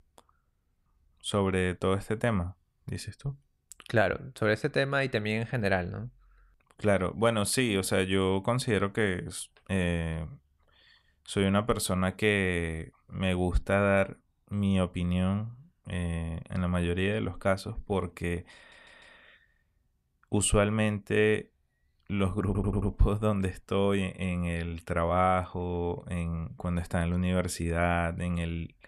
Sobre todo este tema, dices tú. Claro, sobre ese tema y también en general, ¿no? Claro, bueno, sí, o sea, yo considero que eh, soy una persona que me gusta dar mi opinión, eh, en la mayoría de los casos, porque usualmente los grupos donde estoy en el trabajo, en cuando está en la universidad, en el,